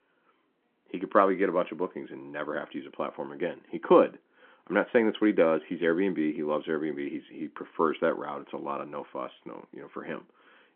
He could probably get a bunch of bookings and never have to use a platform again. He could. I'm not saying that's what he does. He's Airbnb, he loves Airbnb, he's he prefers that route. It's a lot of no fuss, no, you know, for him.